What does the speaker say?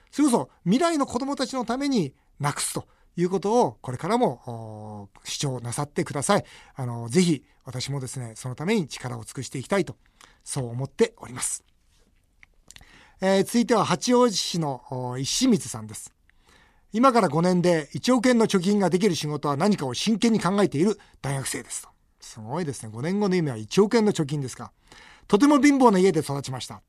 それこそ未来の子どもたちのためになくすということをこれからも主張なさってくださいあのぜひ私もですねそのために力を尽くしていきたいとそう思っております、えー、続いては八王子市の石光さんです今から5年で1億円の貯金ができる仕事は何かを真剣に考えている大学生ですとすごいですね5年後の夢は1億円の貯金ですか。とててもも貧乏なな家でで育ちましした